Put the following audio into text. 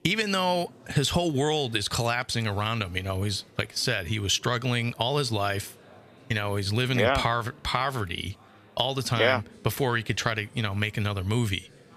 even though his whole world is collapsing around him you know he's like i said he was struggling all his life you know he's living yeah. in por- poverty all the time yeah. before he could try to you know make another movie